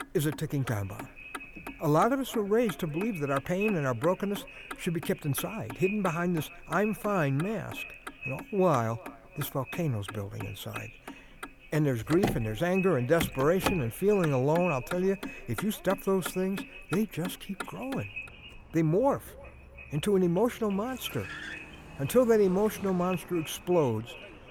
is a ticking time bomb. A lot of us were raised to believe that our pain and our brokenness should be kept inside, hidden behind this I'm fine mask. And all the while... This volcano's building inside. And there's grief and there's anger and desperation and feeling alone. I'll tell you, if you stuff those things, they just keep growing. They morph into an emotional monster until that emotional monster explodes